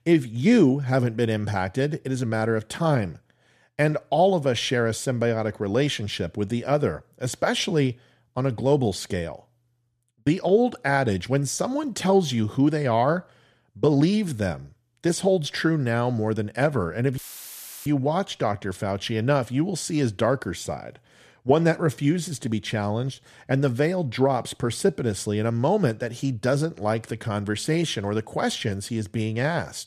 If you haven't been impacted, it is a matter of time. And all of us share a symbiotic relationship with the other, especially on a global scale. The old adage when someone tells you who they are, believe them. This holds true now more than ever, and if you watch Dr. Fauci enough, you will see his darker side, one that refuses to be challenged, and the veil drops precipitously in a moment that he doesn't like the conversation or the questions he is being